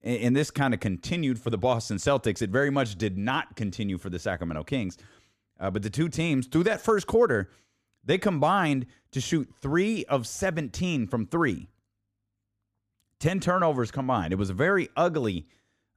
and this kind of continued for the Boston Celtics it very much did not continue for the Sacramento Kings uh, but the two teams through that first quarter they combined to shoot 3 of 17 from 3 10 turnovers combined it was a very ugly